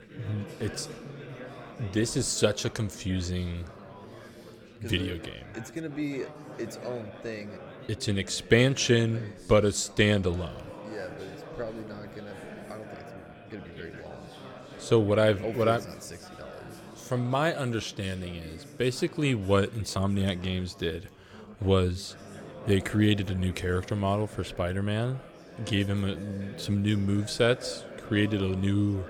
it's, this is such a confusing video game. It's gonna be its own thing. It's an expansion, but a standalone. Yeah, but it's probably not gonna. I don't think it's gonna be very long. So what I've Hopefully what I from my understanding is basically what Insomniac Games did was they created a new character model for Spider-Man, gave him a, some new movesets, created a new